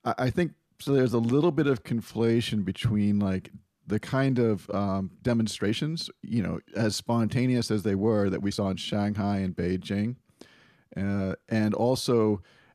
I, I think so. There's a little bit of conflation between like. The kind of um, demonstrations, you know, as spontaneous as they were that we saw in Shanghai and Beijing, uh, and also